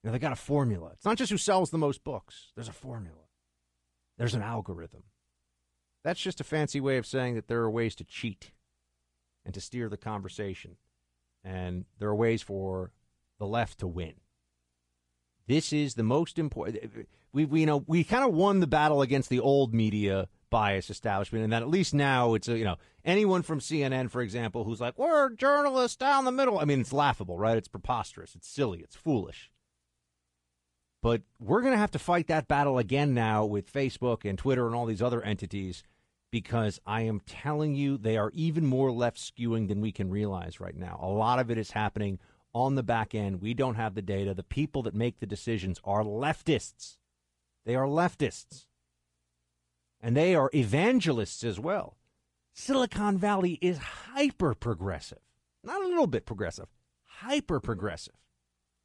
know, they got a formula. It's not just who sells the most books. There's a formula. There's an algorithm. That's just a fancy way of saying that there are ways to cheat and to steer the conversation. And there are ways for the left to win. This is the most important. We, we you know we kind of won the battle against the old media bias establishment. And that at least now it's, a, you know, anyone from CNN, for example, who's like, we're journalists down the middle. I mean, it's laughable, right? It's preposterous. It's silly. It's foolish. But we're going to have to fight that battle again now with Facebook and Twitter and all these other entities. Because I am telling you, they are even more left skewing than we can realize right now. A lot of it is happening on the back end. We don't have the data. The people that make the decisions are leftists. They are leftists. And they are evangelists as well. Silicon Valley is hyper progressive. Not a little bit progressive, hyper progressive.